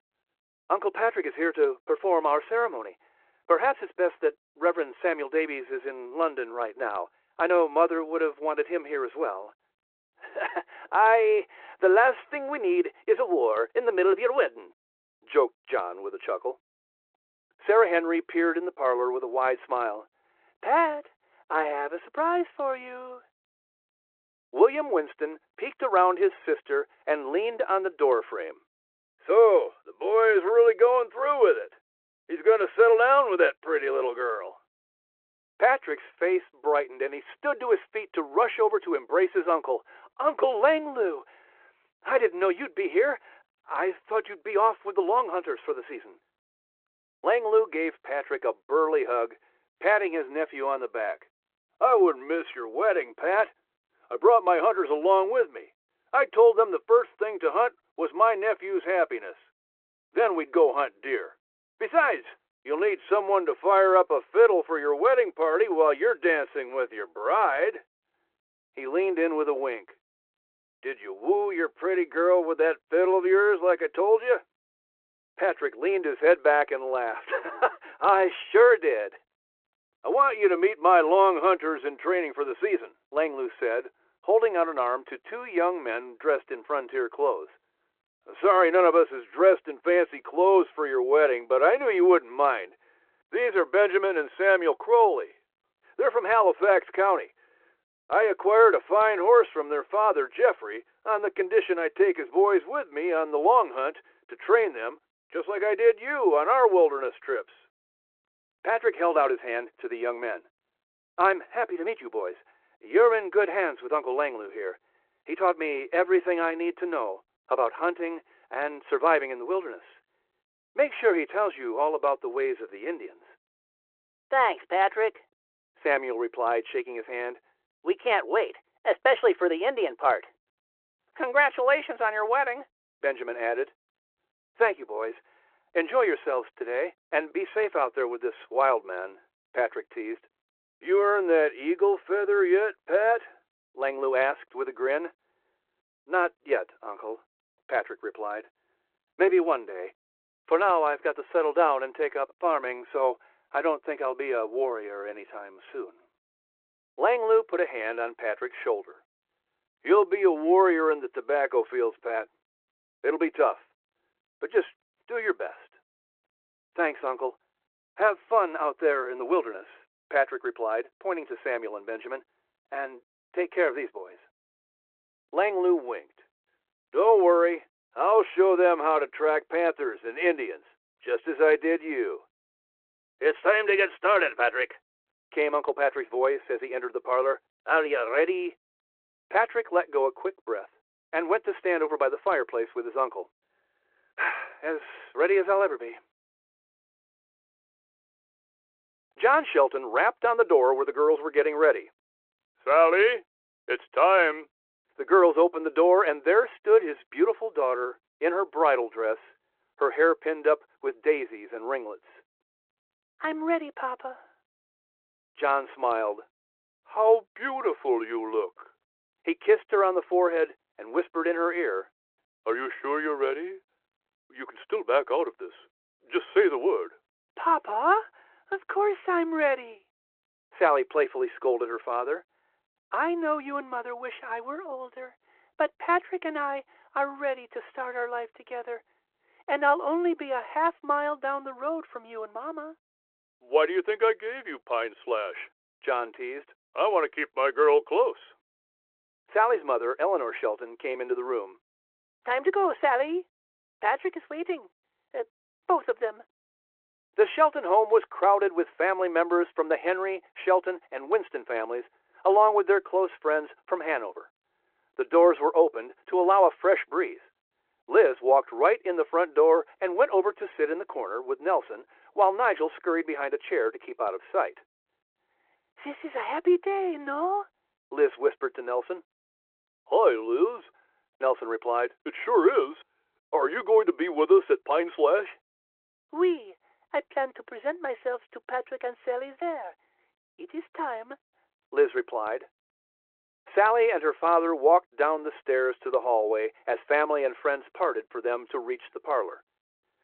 Uncle Patrick is here to perform our ceremony. Perhaps it's best that Reverend Samuel Davies is in London right now. I know mother would have wanted him here as well. I the last thing we need is a war in the middle of your wedding. joked John with a chuckle sarah henry peered in the parlor with a wide smile pat i have a surprise for you william winston peeked around his sister and leaned on the door frame. so the boy is really going through with it he's going to settle down with that pretty little girl patrick's face brightened and he stood to his feet to rush over to embrace his uncle uncle langlo i didn't know you'd be here i thought you'd be off with the long hunters for the season langley gave patrick a burly hug patting his nephew on the back i wouldn't miss your wedding pat i brought my hunters along with me i told them the first thing to hunt was my nephew's happiness then we'd go hunt deer. besides you'll need someone to fire up a fiddle for your wedding party while you're dancing with your bride he leaned in with a wink did you woo your pretty girl with that fiddle of yours like i told you. Patrick leaned his head back and laughed. I sure did. I want you to meet my long hunters in training for the season, Langloo said, holding out an arm to two young men dressed in frontier clothes. Sorry none of us is dressed in fancy clothes for your wedding, but I knew you wouldn't mind. These are Benjamin and Samuel Crowley. They're from Halifax County. I acquired a fine horse from their father, Jeffrey, on the condition I take his boys with me on the long hunt to train them just like i did you on our wilderness trips patrick held out his hand to the young men i'm happy to meet you boys you're in good hands with uncle langlu here he taught me everything i need to know about hunting and surviving in the wilderness make sure he tells you all about the ways of the indians thanks patrick samuel replied shaking his hand we can't wait especially for the indian part congratulations on your wedding benjamin added Thank you, boys. Enjoy yourselves today, and be safe out there with this wild man, Patrick teased. You earn that eagle feather yet, Pat? Langlu asked with a grin. Not yet, uncle, Patrick replied. Maybe one day. For now I've got to settle down and take up farming, so I don't think I'll be a warrior any time soon. Langlu put a hand on Patrick's shoulder. You'll be a warrior in the tobacco fields, Pat. It'll be tough. But just do your best. Thanks, Uncle. Have fun out there in the wilderness, Patrick replied, pointing to Samuel and Benjamin. And take care of these boys. Lang Lu winked. Don't worry, I'll show them how to track panthers and Indians, just as I did you. It's time to get started, Patrick, came Uncle Patrick's voice as he entered the parlour. Are you ready? Patrick let go a quick breath, and went to stand over by the fireplace with his uncle. As ready as I'll ever be. John Shelton rapped on the door where the girls were getting ready. Sally, it's time. The girls opened the door, and there stood his beautiful daughter in her bridal dress, her hair pinned up with daisies and ringlets. I'm ready, Papa. John smiled. How beautiful you look! He kissed her on the forehead and whispered in her ear, Are you sure you're ready? You can still back out of this. Just say the word, Papa. Of course, I'm ready. Sally playfully scolded her father. I know you and Mother wish I were older, but Patrick and I are ready to start our life together, and I'll only be a half mile down the road from you and Mama. Why do you think I gave you pine slash, John teased? I want to keep my girl close. Sally's mother, Eleanor Shelton, came into the room. Time to go, Sally. Patrick is waiting, uh, both of them. The Shelton home was crowded with family members from the Henry, Shelton, and Winston families, along with their close friends from Hanover. The doors were opened to allow a fresh breeze. Liz walked right in the front door and went over to sit in the corner with Nelson, while Nigel scurried behind a chair to keep out of sight. This is a happy day, no? Liz whispered to Nelson. Hi, Liz, Nelson replied. It sure is. Are you going to be with us at Pine Slash? Oui. I plan to present myself to Patrick and Sally there. It is time, Liz replied. Sally and her father walked down the stairs to the hallway as family and friends parted for them to reach the parlor.